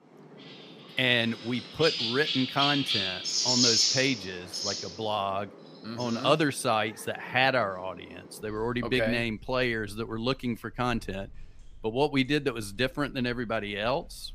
and we put written content on those pages like a blog mm-hmm. on other sites that had our audience they were already big okay. name players that were looking for content but what we did that was different than everybody else